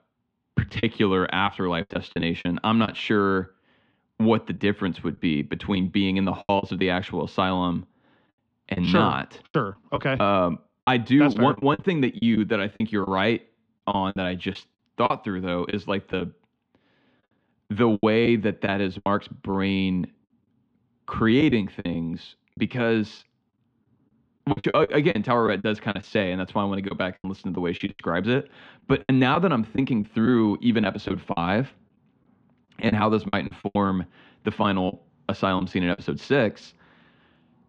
particular afterlife destination. I'm not sure what the difference would be between being in the halls of the actual asylum and sure. not. Sure. Okay. Uh, I do, one, one thing that you, that I think you're right on that I just thought through though is like the the way that that is Mark's brain creating things because, which uh, again, Tower Red does kind of say, and that's why I want to go back and listen to the way she describes it. But uh, now that I'm thinking through even episode five and how this might inform the final asylum scene in episode six,